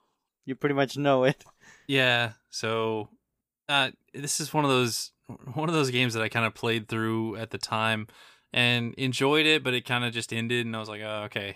you pretty much know it. Yeah. So, uh, this is one of those one of those games that I kind of played through at the time and enjoyed it but it kind of just ended and I was like oh okay